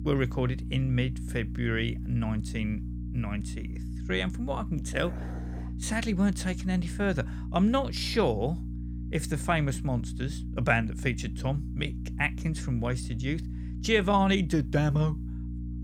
were recorded in mid-February nineteen ninety-three and from what I can tell sadly weren't taken any further. I'm not sure if the famous monsters, a band that featured Tom, Mick Atkins from Wasted Youth, Giovanni de Damo